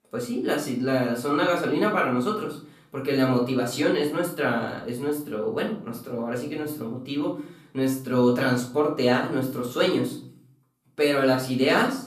pues sí, la, la, son la gasolina para nosotros, porque la motivación es nuestra, es nuestro, bueno, nuestro, ahora sí que nuestro motivo nuestro transporte A, nuestros sueños. Pero las ideas